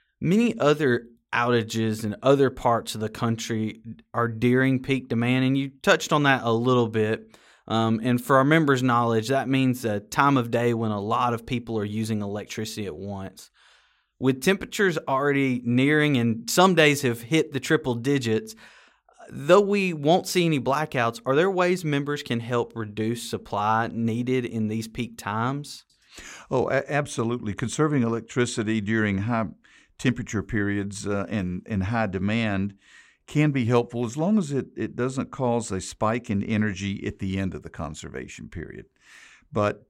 Many other outages in other parts of the country are during peak demand, and you touched on that a little bit. Um, and for our members' knowledge, that means a time of day when a lot of people are using electricity at once. With temperatures already nearing and some days have hit the triple digits, though we won't see any blackouts, are there ways members can help reduce supply needed in these peak times? Oh, a- absolutely. Conserving electricity during high temperature periods uh, and, and high demand can be helpful as long as it, it doesn't cause a spike in energy at the end of the conservation period but